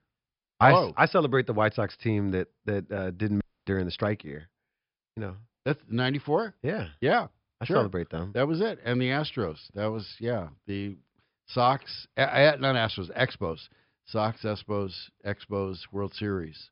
I, I celebrate the White Sox team that that uh, didn't make during the strike year. You know, that's '94. Yeah, yeah, I sure. celebrate them. That was it, and the Astros. That was yeah, the Sox. Not Astros, Expos. Sox Expos Expos World Series.